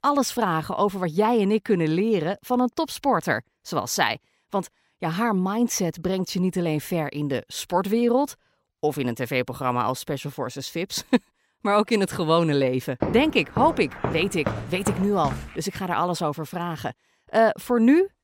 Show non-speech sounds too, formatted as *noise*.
alles vragen... over wat jij en ik kunnen leren van een topsporter, zoals zij. Want ja, haar mindset brengt je niet alleen ver in de sportwereld of in een tv-programma als Special Forces FIPS, *laughs* maar ook in het gewone leven. Denk ik, hoop ik, weet ik, weet ik nu al. Dus ik ga er alles over vragen. Uh, voor nu,